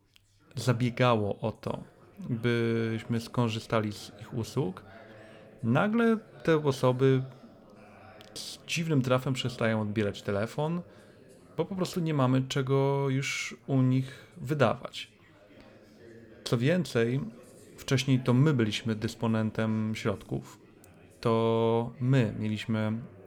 zabiegało o to, byśmy skorzystali z ich usług, nagle te osoby z dziwnym trafem przestają odbierać telefon, bo po prostu nie mamy czego już u nich wydawać. Co więcej, Wcześniej to my byliśmy dysponentem środków, to my mieliśmy